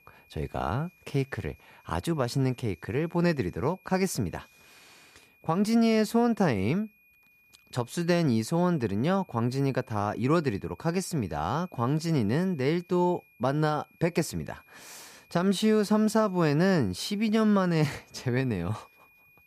저희가 케이크를 아주 맛있는 케이크를 보내드리도록 하겠습니다. 광진이의 소원타임 접수된 이 소원들은요 광진이가 다 이루어드리도록 하겠습니다. 광진이는 내일 또 만나 뵙겠습니다. 잠시 후 3, 4부에는 12년 만에 재회네요.